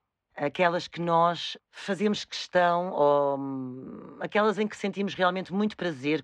Aquelas que nós fazemos questão ou hum, aquelas em que sentimos realmente muito prazer